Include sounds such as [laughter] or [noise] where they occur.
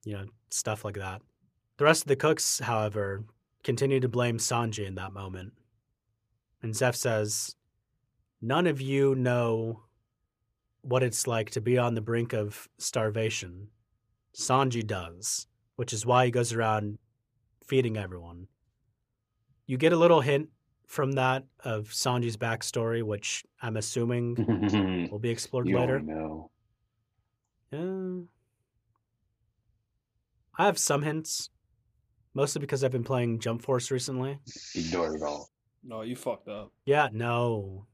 you know, stuff like that. The rest of the cooks, however, Continue to blame Sanji in that moment, and Zeph says, "None of you know what it's like to be on the brink of starvation. Sanji does, which is why he goes around feeding everyone. You get a little hint from that of Sanji's backstory, which I'm assuming [laughs] will be explored you later know. Yeah. I have some hints. Mostly because I've been playing Jump Force recently. You don't at all. No, you fucked up. Yeah, no.